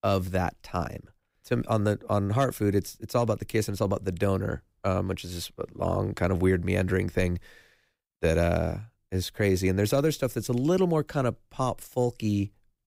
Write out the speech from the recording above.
of that time. So on the on Heart Food, it's it's all about the kiss, and it's all about the donor, um, which is this long, kind of weird meandering thing. That, uh, is crazy, and there's other stuff that's a little more kind of pop folky,